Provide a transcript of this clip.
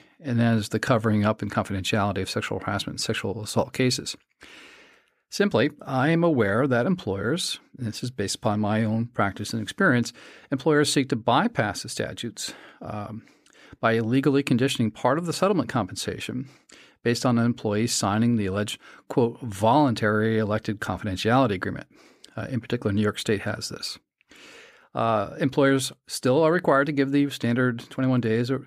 and that is the covering up and confidentiality of sexual harassment and sexual assault cases. Simply, I am aware that employers, and this is based upon my own practice and experience, employers seek to bypass the statutes. Um, by illegally conditioning part of the settlement compensation based on an employee signing the alleged, quote, voluntary elected confidentiality agreement. Uh, in particular, New York State has this. Uh, employers still are required to give the standard 21 days or,